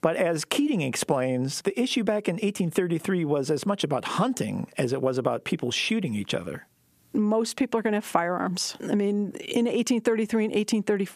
But as Keating explains, the issue back in 1833 was as much about hunting as it was about people shooting each other. Most people are going to have firearms. I mean, in 1833 and